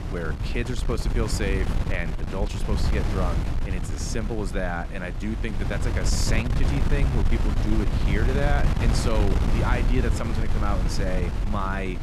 where kids are supposed to feel safe and adults are supposed to get drunk and it's as simple as that and i do think that that's like a sanctity thing where people do adhere to that and so the idea that someone's going to come out and say my